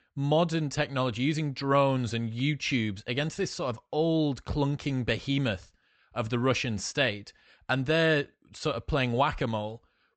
modern technology using drones and YouTubes against this sort of old clunking behemoth of the Russian state and they're sort of playing whack-a-mole